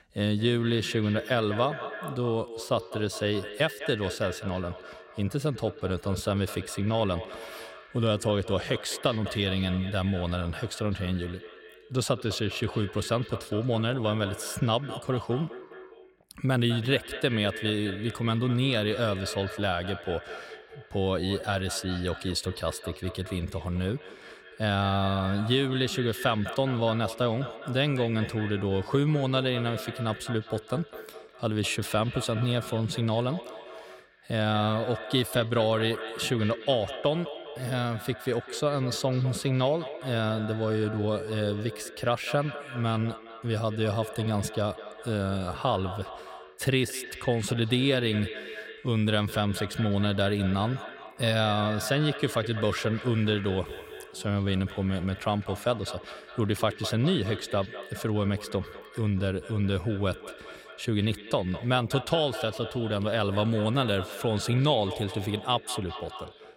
eh, juli 2011 då satte det sig efter då säljsignalen, inte sen toppen utan sen vi fick signalen. Och då har jag tagit då högsta noteringen den månaden, högsta noteringen juli. Då satte det sig 27 på två månader, det var en väldigt snabb korrektion. Men det räckte med att vi, vi kom ändå ner i översålt läge på, på i RSI och i Stokastik, vilket vi inte har nu. Eh, juli 2015 var nästa gång. Den gången tog det då sju månader innan vi fick en absolut botten. hade vi 25% ner från signalen. Eh, och i februari 2018 eh, fick vi också en sån signal. Eh, det var ju då eh, VIX-kraschen, men vi hade ju haft en ganska eh, halvtrist konsolidering under en fem, sex månader där innan. Eh, sen gick ju faktiskt börsen under då som jag var inne på med Trump och Fed, och så, gjorde ju faktiskt en ny högsta för OMX då, under, under H1 2019. Men totalt sett så tog det ändå 11 månader från signal till att du fick en absolut botten.